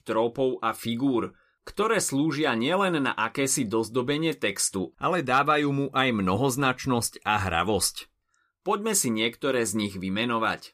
trópov a figúr, ktoré slúžia nielen na akési dozdobenie textu, ale dávajú mu aj mnohoznačnosť a hravosť. Poďme si niektoré z nich vymenovať.